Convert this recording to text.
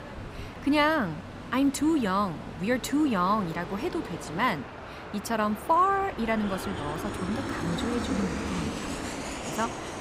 그냥, I'm too young, we're too young 이라고 해도 되지만, 이처럼 far 이라는 것을 넣어서 좀더 강조해주는 느낌이에요. 그래서,